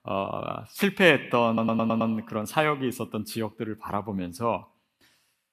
어, 실패했던 그런 사역이 있었던 지역들을 바라보면서